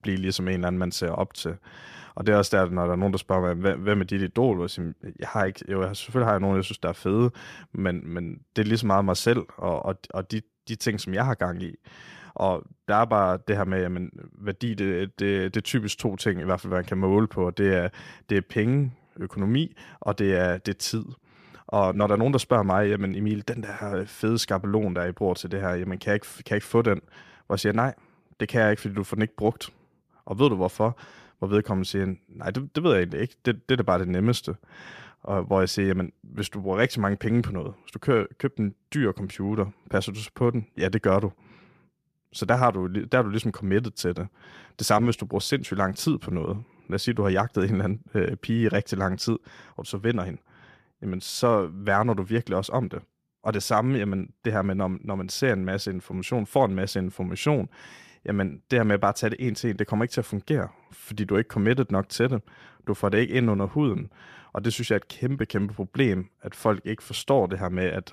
blive ligesom en eller anden, man ser op til. Og det er også der, når der er nogen, der spørger mig, hvem, hvem er dit idol? Jeg siger, jeg har ikke, jo, selvfølgelig har jeg nogen, jeg synes, der er fede, men, men det er ligesom meget mig selv, og, og, og de, de, ting, som jeg har gang i. Og der er bare det her med, at værdi, det, det, det, er typisk to ting, i hvert fald, man kan måle på. Det er, det er penge, økonomi, og det er, det er tid. Og når der er nogen, der spørger mig, jamen Emil, den der fede skabelon der er i bord til det her, jamen kan jeg ikke, kan jeg ikke få den? Siger jeg siger, nej, det kan jeg ikke, fordi du får den ikke brugt. Og ved du hvorfor? Hvor vedkommende siger, nej, det, det ved jeg egentlig ikke. Det, det er da bare det nemmeste. Og hvor jeg siger, jamen, hvis du bruger rigtig mange penge på noget, hvis du køber køb en dyr computer, passer du så på den? Ja, det gør du. Så der er du ligesom committed til det. Det samme, hvis du bruger sindssygt lang tid på noget. Lad os sige, at du har jagtet en eller anden pige i rigtig lang tid, og du så vinder hende. Jamen, så værner du virkelig også om det. Og det samme, jamen, det her med, når, når man ser en masse information, får en masse information, jamen det her med at bare tage det en til en, det kommer ikke til at fungere, fordi du er ikke committed nok til det. Du får det ikke ind under huden. Og det synes jeg er et kæmpe, kæmpe problem, at folk ikke forstår det her med, at,